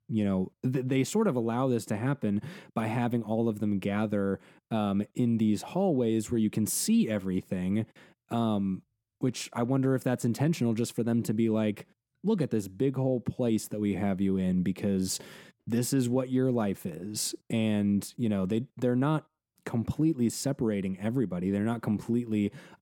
you know th- they sort of allow this to happen by having all of them gather um in these hallways where you can see everything um which i wonder if that's intentional just for them to be like look at this big whole place that we have you in because this is what your life is and you know they they're not completely separating everybody they're not completely